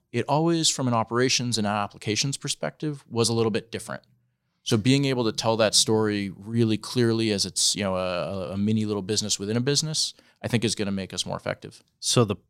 it always, from an operations and applications perspective, was a little bit different. So, being able to tell that story really clearly as it's you know, a, a mini little business within a business, I think is going to make us more effective. So, the